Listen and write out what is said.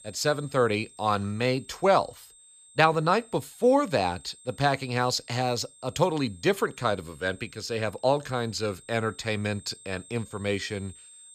at seven thirty on May twelfth. Now, the night before that, the Packing House has a totally different kind of event because they have all kinds of entertainment and information.